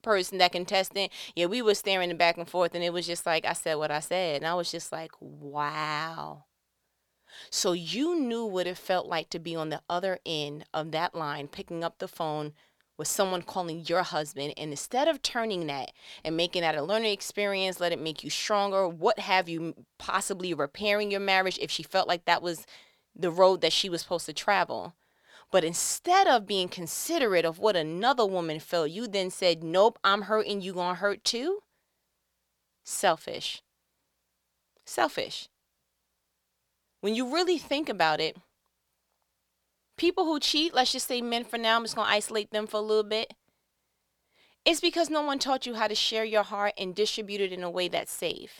person that contestant. Yeah, we were staring back and forth and it was just like I said what I said and I was just like wow. So you knew what it felt like to be on the other end of that line picking up the phone with someone calling your husband and instead of turning that and making that a learning experience let it make you stronger what have you possibly repairing your marriage if she felt like that was the road that she was supposed to travel but instead of being considerate of what another woman felt you then said nope i'm hurting you gonna hurt too selfish selfish when you really think about it People who cheat, let's just say men for now, I'm just going to isolate them for a little bit. It's because no one taught you how to share your heart and distribute it in a way that's safe.